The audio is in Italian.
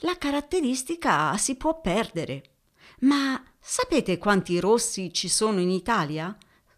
la caratteristica si può perdere. Ma sapete quanti rossi ci sono in Italia?